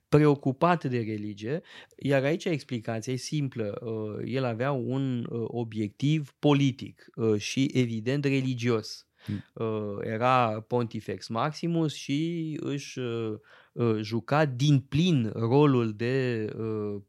preocupat de religie, iar aici explicația e simplă. El avea un obiectiv politic și, evident, religios. Era Pontifex Maximus și își. Uh, juca din plin rolul de uh,